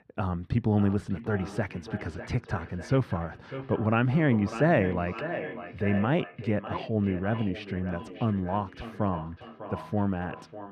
um, people only listen to 30 seconds because of TikTok and so forth. But what I'm hearing you say, like, they might get a whole new revenue stream that's unlocked from the format of the the